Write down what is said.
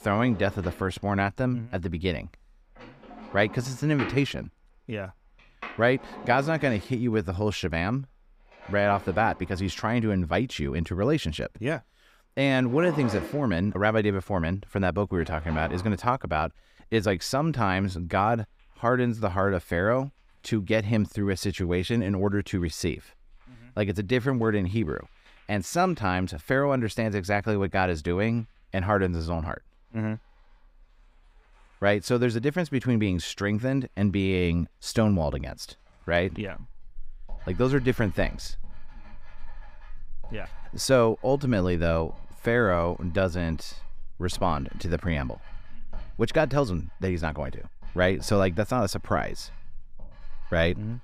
throwing death of the firstborn at them mm-hmm. at the beginning, mm-hmm. right? Because it's an invitation. Yeah. Right? God's not going to hit you with the whole shabam right off the bat because he's trying to invite you into relationship. Yeah. And one of the things that Foreman, Rabbi David Foreman from that book we were talking about, is going to talk about is like sometimes God hardens the heart of Pharaoh to get him through a situation in order to receive. Mm-hmm. Like it's a different word in Hebrew. And sometimes Pharaoh understands exactly what God is doing and hardens his own heart. Mm-hmm. Right? So there's a difference between being strengthened and being stonewalled against. Right? Yeah. Like those are different things. Mm-hmm. Yeah. So ultimately, though, Pharaoh doesn't respond to the preamble, which God tells him that he's not going to, right? So, like, that's not a surprise, right?